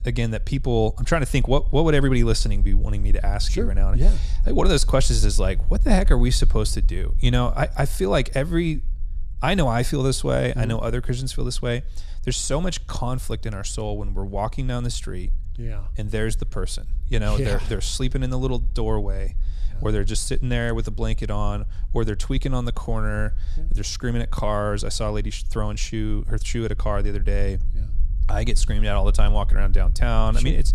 Again, that people I'm trying to think what what would everybody listening be wanting me to ask sure. you right now and yeah. like one of those questions is like, What the heck are we supposed to do? You know, I, I feel like every I know I feel this way. Mm-hmm. I know other Christians feel this way. There's so much conflict in our soul when we're walking down the street. Yeah. And there's the person. You know, yeah. they're they're sleeping in the little doorway, yeah. or they're just sitting there with a blanket on, or they're tweaking on the corner, yeah. they're screaming at cars. I saw a lady throwing shoe her shoe at a car the other day. Yeah. I get screamed at all the time walking around downtown. Sure. I mean, it's,